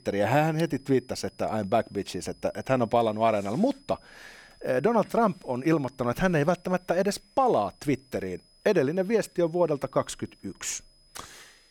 hän heti twiittasi, että I'm back, bitches, että, että hän on palannut areenalla. Mutta äh, Donald Trump on ilmoittanut, että hän ei välttämättä edes palaa Twitteriin. Edellinen viesti on vuodelta 2021.